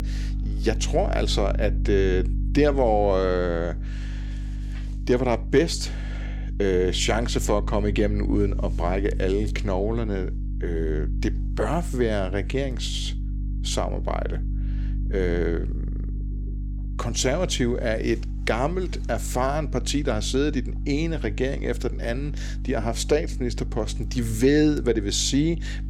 jeg tror altså, at øh, der, hvor, øh, der, hvor, der er bedst øh, chance for at komme igennem uden at brække alle knoglerne, øh, det bør være regeringssamarbejde. Øh, Konservativ er et gammelt erfaren parti, der har siddet i den ene regering efter den anden. De har haft statsministerposten. De ved, hvad det vil sige.